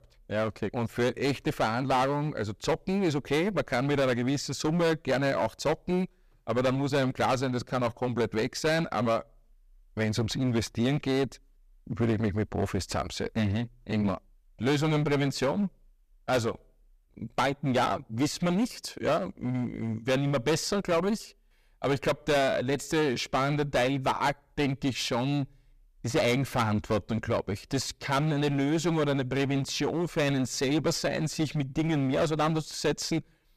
Ja, okay. Und für echte Veranlagung, also zocken ist okay, man kann mit einer gewissen Summe gerne auch zocken, aber dann muss einem klar sein, das kann auch komplett weg sein. Aber wenn es ums Investieren geht, würde ich mich mit Profis zusammensetzen mhm. Lösungen und Prävention, also beiden ja, wissen wir nicht. Ja. Werden immer besser, glaube ich. Aber ich glaube, der letzte spannende Teil war, denke ich, schon diese Eigenverantwortung, glaube ich. Das kann eine Lösung oder eine Prävention für einen selber sein, sich mit Dingen mehr auseinanderzusetzen,